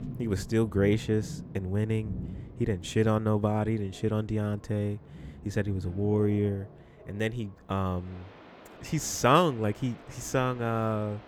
he was still gracious and winning, he didn't shit on nobody, he didn't shit on Deontay, he said he was a warrior, and then he, um, he sung, like, he, he sung, uh,